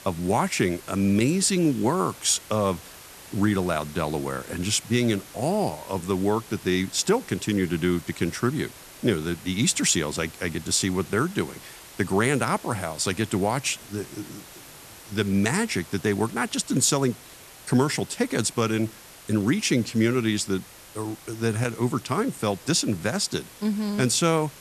of watching amazing works of Read Aloud Delaware, and just being in awe of the work that they still continue to do to contribute. You know the, the Easter Seals, I, I get to see what they're doing. The Grand Opera House, I get to watch the, the magic that they work—not just in selling commercial tickets, but in, in reaching communities that that had over time felt disinvested. Mm-hmm. And so,